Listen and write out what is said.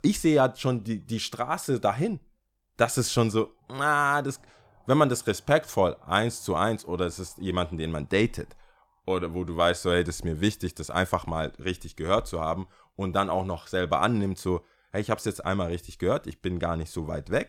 Ich sehe ja schon die, die Straße dahin. Das ist schon so, na, ah, das, wenn man das respektvoll, eins zu eins, oder es ist jemanden, den man datet oder wo du weißt so hey das ist mir wichtig das einfach mal richtig gehört zu haben und dann auch noch selber annimmt so hey ich habe es jetzt einmal richtig gehört ich bin gar nicht so weit